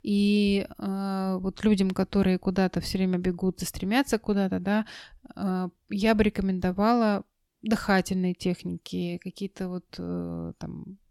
И вот людям, которые куда-то все время бегут и стремятся куда-то, да, я бы рекомендовала дыхательные техники, какие-то вот там